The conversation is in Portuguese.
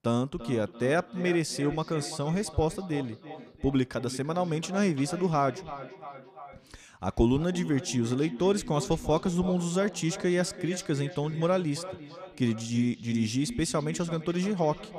tanto que até mereceu uma canção-resposta dele, publicada semanalmente na revista do rádio. A coluna divertia os leitores com as fofocas do mundo dos artistas e as críticas em tom de moralista, que ele dirigia especialmente aos cantores de rock